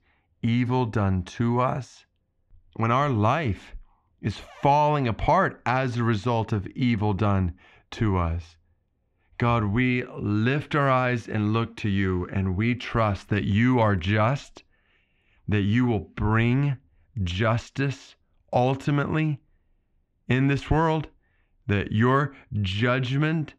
evil done to us when our life is falling apart as a result of evil done to us god we lift our eyes and look to you and we trust that you are just that you will bring justice ultimately in this world, that your judgment